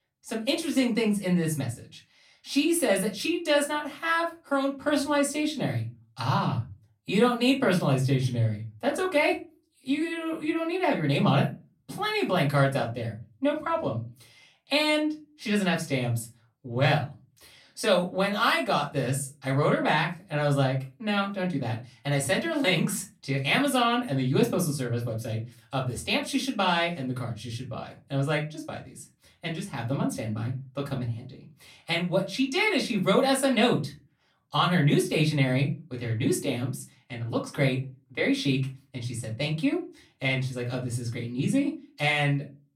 some interesting things in this message she says that she does not have her own personalized stationery. Ah, you don't need personalized stationery. That's okay. You, you don't need to have your name on it. Plenty of blank cards out there. No problem. And she doesn't have stamps. Well, so when I got this, I wrote her back and I was like, no, don't do that. And I sent her links to Amazon and the US Postal Service website of the stamps she should buy and the cards she should buy. And I was like, just buy these and just have them on standby. They'll come in handy. And what she did is she wrote us a note on her new stationery with her new stamps, and it looks great. Very chic. And she said, Thank you. And she's like, Oh, this is great and easy. And